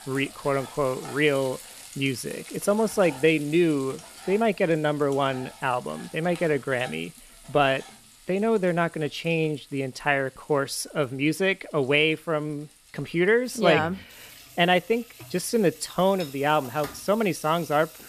Re, "Quote unquote real music." It's almost like they knew they might get a number one album, they might get a Grammy, but they know they're not going to change the entire course of music away from computers. Yeah. Like, and I think just in the tone of the album, how so many songs are